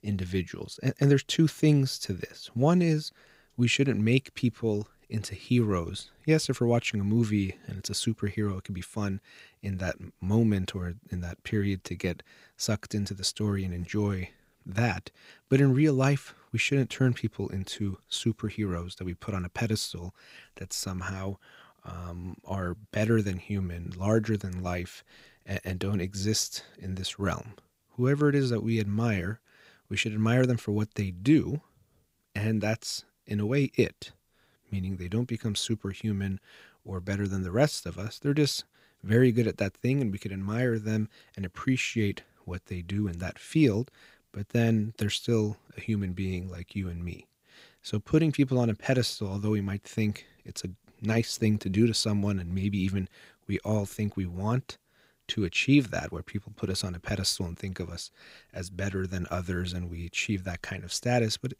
individuals. And, and there's two things to this. One is. We shouldn't make people into heroes. Yes, if we're watching a movie and it's a superhero, it can be fun in that moment or in that period to get sucked into the story and enjoy that. But in real life, we shouldn't turn people into superheroes that we put on a pedestal that somehow um, are better than human, larger than life, and, and don't exist in this realm. Whoever it is that we admire, we should admire them for what they do, and that's in a way it meaning they don't become superhuman or better than the rest of us they're just very good at that thing and we could admire them and appreciate what they do in that field but then they're still a human being like you and me so putting people on a pedestal although we might think it's a nice thing to do to someone and maybe even we all think we want to achieve that where people put us on a pedestal and think of us as better than others and we achieve that kind of status but